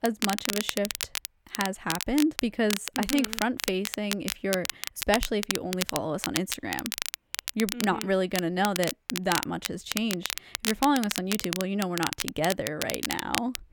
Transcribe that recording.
as much of a shift has happened because mm-hmm. I think front facing. If you're especially if you only follow us on Instagram, you're mm-hmm. not really gonna know that that much has changed. If you're following us on YouTube, well, you know we're not together right now.